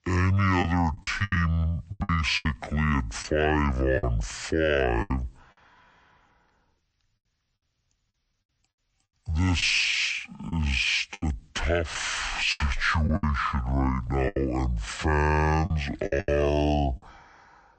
any other team, basically at five on five. This is a tough situation right now, and fans are